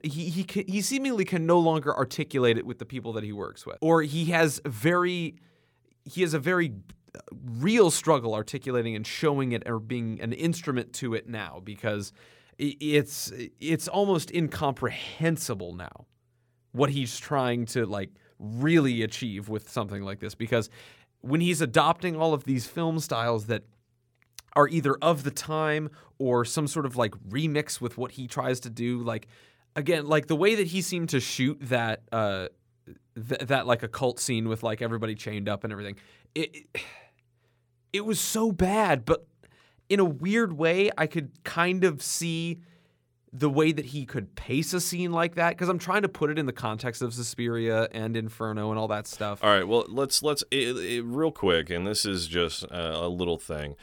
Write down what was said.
He he can, he seemingly can no longer articulate it with the people that he works with, or he has very. He has a very. Real struggle articulating and showing it or being an instrument to it now, because it's it's almost incomprehensible now what he's trying to like really achieve with something like this because when he's adopting all of these film styles that are either of the time or some sort of like remix with what he tries to do like again like the way that he seemed to shoot that uh th- that like occult scene with like everybody chained up and everything it, it It was so bad, but in a weird way, I could kind of see the way that he could pace a scene like that because I'm trying to put it in the context of Suspiria and Inferno and all that stuff. All right, well, let's, let's, real quick, and this is just a, a little thing.